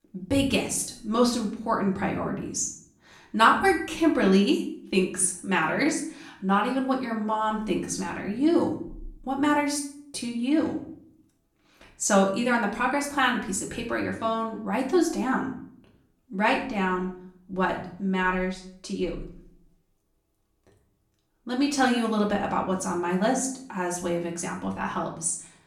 biggest, most important priorities. Not where Kimberly thinks matters, not even what your mom thinks matter. You. What matters to you? So either on the progress plan, a piece of paper or your phone, write those down write down what matters to you. Let me tell you a little bit about what's on my list as way of example if that helps.